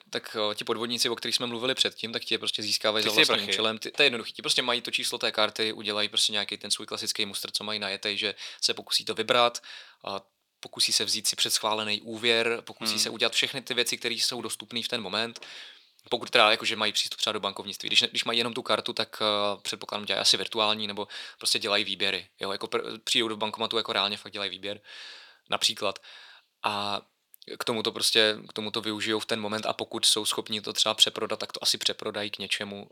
tak ti podvodníci, o kterých jsme mluvili předtím, tak ti je prostě získávají ty za vlastním účelem, ty, to je ti prostě mají to číslo té karty, udělají prostě nějaký ten svůj klasický muster, co mají najetý, že se pokusí to vybrat a pokusí se vzít si předschválený úvěr, pokusí hmm. se udělat všechny ty věci, které jsou dostupné v ten moment, pokud jako mají přístup třeba do bankovnictví. Když, když mají jenom tu kartu, tak uh, předpokládám, že asi virtuální nebo prostě dělají výběry. Jo? Jako pr- přijdou do bankomatu, jako reálně fakt dělají výběr. Například. A k tomu to prostě, k tomuto využijou v ten moment a pokud jsou schopni to třeba přeprodat, tak to asi přeprodají k něčemu.